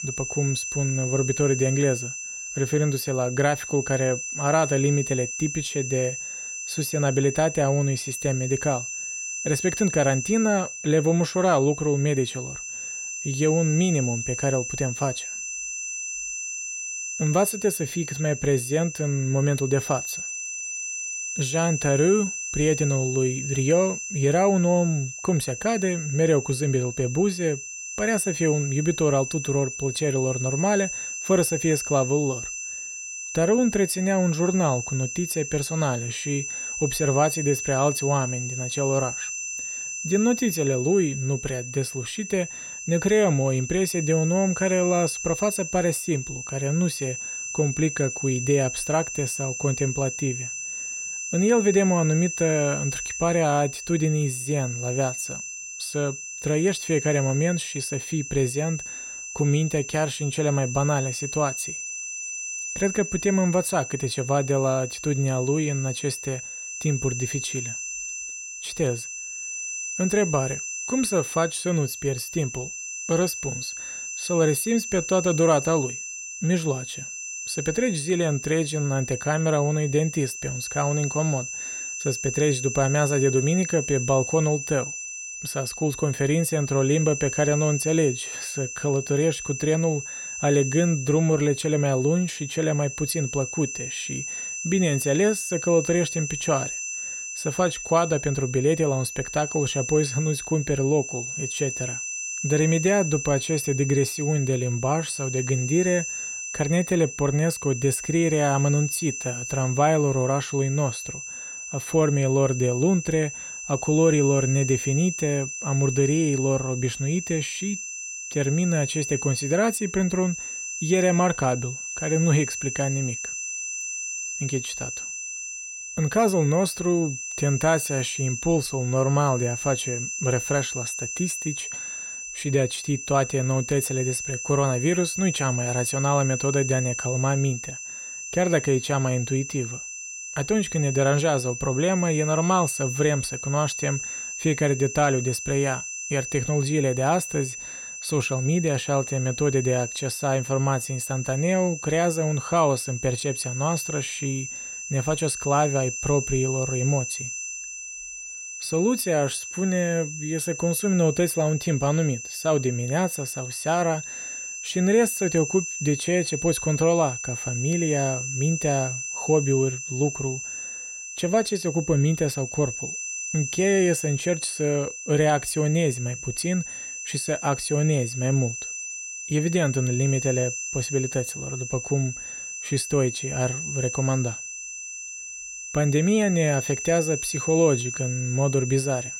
după cum spun vorbitorii de engleză, referindu-se la graficul care arată limitele tipice de sustenabilitate a unui sistem medical. Respectând carantina, le vom ușura lucrul medicilor. E un minimum pe care îl putem face. Învață-te să fii cât mai prezent în momentul de față. Jean Taru, prietenul lui Rio, era un om, cum se cade, mereu cu zâmbetul pe buze, părea să fie un iubitor al tuturor plăcerilor normale, fără să fie sclavul lor. Taru întreținea un jurnal cu notițe personale și observații despre alți oameni din acel oraș. Din notițele lui, nu prea deslușite, ne creăm o impresie de un om care la suprafață pare simplu, care nu se complică cu idei abstracte sau contemplative. În el vedem o anumită întruchipare a atitudinii zen la viață. Să trăiești fiecare moment și să fii prezent cu mintea chiar și în cele mai banale situații. Cred că putem învăța câte ceva de la atitudinea lui în aceste timpuri dificile. Citez. Întrebare. Cum să faci să nu-ți pierzi timpul? Răspuns. Să-l pe toată durata lui. Mijloace. Să petreci zile întregi în antecamera unui dentist pe un scaun incomod. Să-ți petreci după amiaza de duminică pe balconul tău. Să asculți conferințe într-o limbă pe care nu o înțelegi, să călătorești cu trenul alegând drumurile cele mai lungi și cele mai puțin plăcute și, bineînțeles, să călătorești în picioare să faci coada pentru bilete la un spectacol și apoi să nu-ți cumperi locul, etc. Dar imediat după aceste digresiuni de limbaș sau de gândire, carnetele pornesc o descriere amănunțită a tramvailor orașului nostru, a formei lor de luntre, a culorilor nedefinite, a murdăriei lor obișnuite și termină aceste considerații printr-un e remarcabil, care nu explica nimic. Închei citatul. În cazul nostru, tentația și impulsul normal de a face refresh la statistici și de a citi toate noutățile despre coronavirus nu e cea mai rațională metodă de a ne calma mintea, chiar dacă e cea mai intuitivă. Atunci când ne deranjează o problemă, e normal să vrem să cunoaștem fiecare detaliu despre ea, iar tehnologiile de astăzi, social media și alte metode de a accesa informații instantaneu, creează un haos în percepția noastră și ne face o sclavă ai propriilor emoții. Soluția, aș spune, e să consumi noutăți la un timp anumit, sau dimineața, sau seara, și în rest să te ocupi de ceea ce poți controla, ca familia, mintea, hobby-uri, lucru, ceva ce se ocupă mintea sau corpul. În cheia e să încerci să reacționezi mai puțin și să acționezi mai mult. Evident în limitele posibilităților, după cum și stoicii ar recomanda. Pandemia ne afectează psihologic în moduri bizare.